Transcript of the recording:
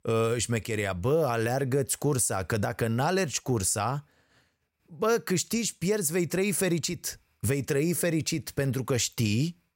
șmecheria Bă, Aleargă-ți cursa. Că dacă n-alergi cursa bă, câștigi, pierzi, vei trăi fericit. Vei trăi fericit pentru că știi